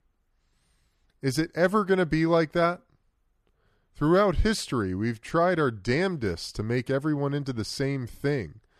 is it ever going to be like that throughout history we've tried our damnedest to make everyone into the same thing